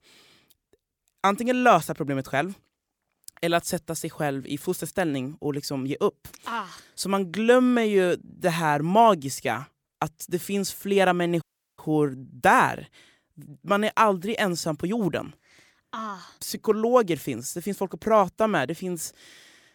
antingen lösa problemet själv eller att sätta sig själv i fosterställning och liksom ge upp. Ah. Så man glömmer ju det här magiska, att det finns flera människor där. Man är aldrig ensam på jorden. Ah. Psykologer finns, det finns folk att prata med. Det finns